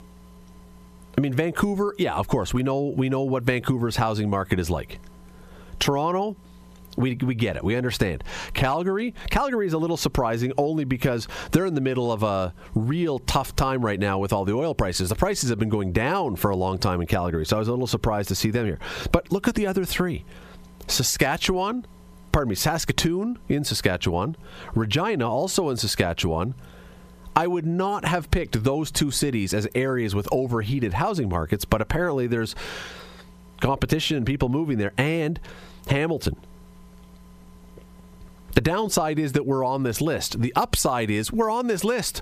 i mean vancouver yeah of course we know, we know what vancouver's housing market is like toronto we, we get it we understand calgary calgary is a little surprising only because they're in the middle of a real tough time right now with all the oil prices the prices have been going down for a long time in calgary so i was a little surprised to see them here but look at the other three saskatchewan pardon me saskatoon in saskatchewan Regina, also in Saskatchewan, I would not have picked those two cities as areas with overheated housing markets, but apparently there's competition and people moving there, and Hamilton. The downside is that we're on this list. The upside is we're on this list